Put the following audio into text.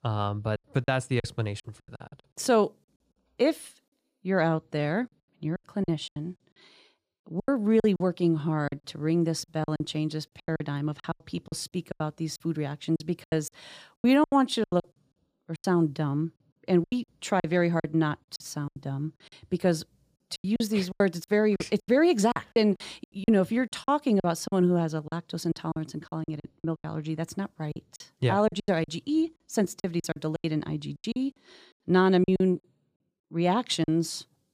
Um, but, but that's the explanation for that. So if you're out there and you're a clinician, we're really working hard to ring this bell and change this paradigm of how people speak about these food reactions because we don't want you to look or sound dumb and we try very hard not to sound dumb because to use these words it's very it's very exact and you know if you're talking about someone who has a lactose intolerance and calling it a milk allergy that's not right yeah. allergies are ige sensitivities are delayed in igg non-immune reactions